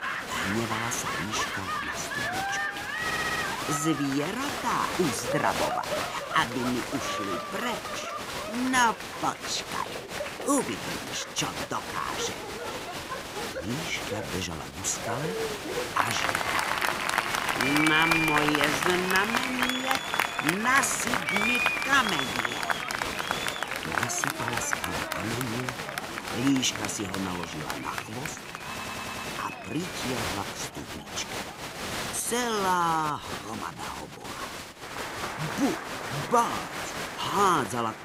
hnevala sa líška na studničku. Zvieratá uzdravovať, aby mi ušli preč. No počkaj, uvidíš, čo dokážem. Líška bežala k skale a žiadala. Na moje znamenie nasyp mi kamenie. Nasypala skala kamenie, líška si ho naložila na chvost a pritiahla k studničke. Celá hromada ho bola. Buch, bac, hádzala